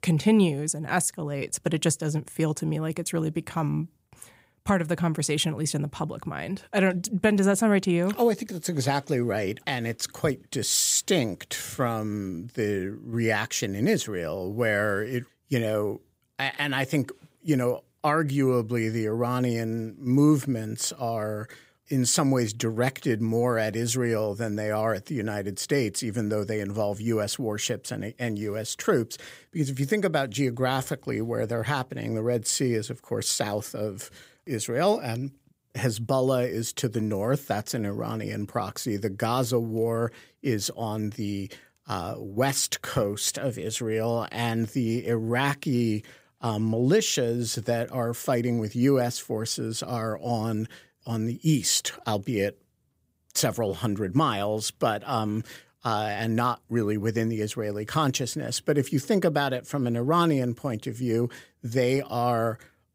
continues and escalates but it just doesn't feel to me like it's really become part of the conversation at least in the public mind. I don't Ben does that sound right to you? Oh, I think that's exactly right and it's quite distinct from the reaction in Israel where it, you know, and I think, you know, arguably the Iranian movements are in some ways, directed more at Israel than they are at the United States, even though they involve U.S. warships and, and U.S. troops. Because if you think about geographically where they're happening, the Red Sea is, of course, south of Israel, and Hezbollah is to the north. That's an Iranian proxy. The Gaza war is on the uh, west coast of Israel, and the Iraqi uh, militias that are fighting with U.S. forces are on. On the east, albeit several hundred miles, but um, uh, and not really within the Israeli consciousness. But if you think about it from an Iranian point of view, they are